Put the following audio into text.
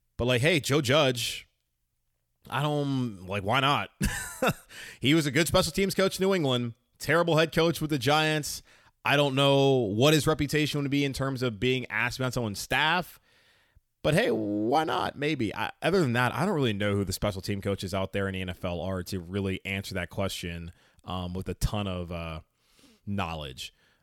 but like, hey, Joe Judge. I don't like why not? he was a good special teams coach in New England. Terrible head coach with the Giants. I don't know what his reputation would be in terms of being asked about someone's staff. But hey, why not? Maybe. I, other than that, I don't really know who the special team coaches out there in the NFL are to really answer that question um with a ton of uh knowledge.